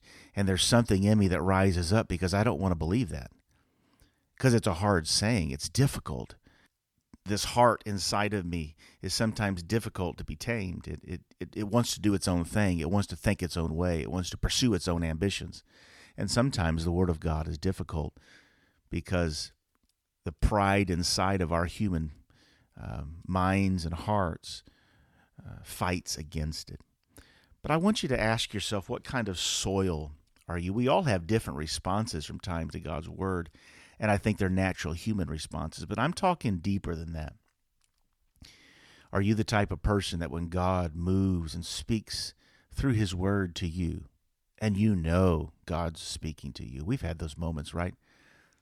and there's something in me that rises up because I don't want to believe that. Because it's a hard saying, it's difficult. This heart inside of me is sometimes difficult to be tamed. It it, it, it wants to do its own thing, it wants to think its own way, it wants to pursue its own ambitions. And sometimes the word of God is difficult because the pride inside of our human um, minds and hearts uh, fights against it. But I want you to ask yourself, what kind of soil are you? We all have different responses from time to God's word, and I think they're natural human responses, but I'm talking deeper than that. Are you the type of person that when God moves and speaks through his word to you, and you know God's speaking to you, we've had those moments, right?